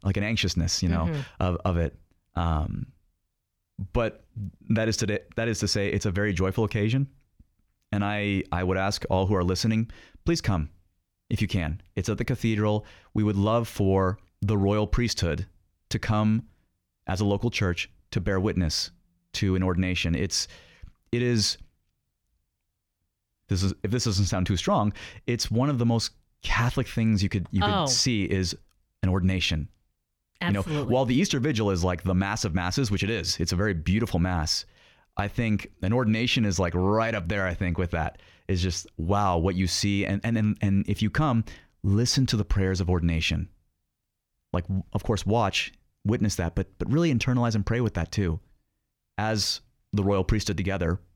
like an anxiousness, you know, mm-hmm. of, of it. Um, but that is today, that is to say, it's a very joyful occasion. And I, I would ask all who are listening, please come if you can. It's at the cathedral. We would love for the Royal priesthood to come as a local church to bear witness to an ordination. It's, it is, this is, if this doesn't sound too strong, it's one of the most, Catholic things you could you oh. could see is an ordination. Absolutely. You know, while the Easter Vigil is like the mass of masses, which it is, it's a very beautiful mass. I think an ordination is like right up there, I think, with that. It's just wow, what you see and and, and and if you come, listen to the prayers of ordination. Like of course, watch, witness that, but but really internalize and pray with that too. As the royal priesthood together,